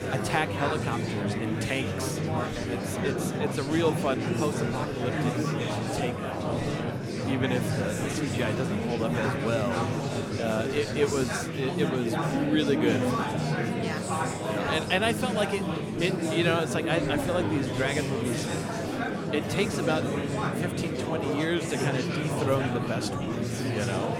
attack helicopters and tanks and it's it's it's a real fun post-apocalyptic take on it. Even if the, the CGI doesn't hold up as well, uh, it it was it, it was really good for the time. Yeah, yeah, and, and I felt like it it you know it's like I, I feel like these dragon movies it takes about 15, 20 years to kind of dethrone the best ones you know